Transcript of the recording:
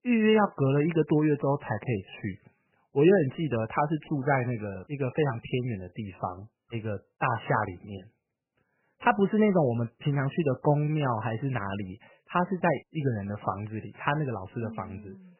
预约要隔了一个多月之后才可以去。我有点记得他是住在那个一个非常偏远的地方，一个大厦里面。他不是那种我们平常去的公庙还是哪里，他是在一个人的房子里，他那个老师的房子